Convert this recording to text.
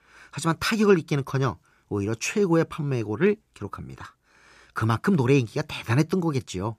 하지만 타격을 입기는커녕 오히려 최고의 판매고를 기록합니다. 그만큼 노래 인기가 대단했던 거겠지요.